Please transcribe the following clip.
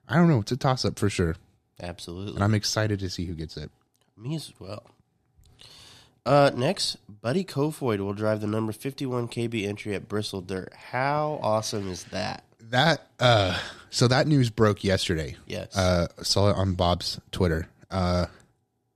I don't know, it's a toss up for sure. Absolutely. And I'm excited to see who gets it. Me as well. Uh, next, Buddy Kofoid will drive the number fifty-one KB entry at Bristol Dirt. How awesome is that? That uh, so that news broke yesterday. Yes, uh, saw it on Bob's Twitter. Uh,